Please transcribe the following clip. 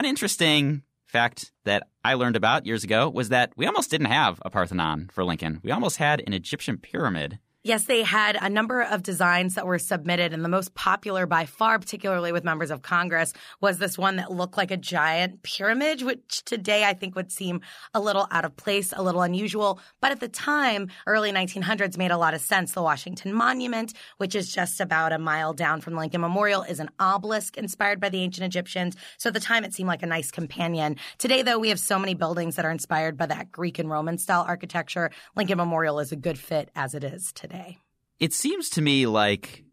interesting fact that I learned about years ago was that we almost didn't have a Parthenon for Lincoln. We almost had an Egyptian pyramid. Yes, they had a number of designs that were submitted. And the most popular by far, particularly with members of Congress, was this one that looked like a giant pyramid, which today I think would seem a little out of place, a little unusual. But at the time, early 1900s made a lot of sense. The Washington Monument, which is just about a mile down from Lincoln Memorial, is an obelisk inspired by the ancient Egyptians. So at the time, it seemed like a nice companion. Today, though, we have so many buildings that are inspired by that Greek and Roman style architecture. Lincoln Memorial is a good fit as it is today. It seems to me like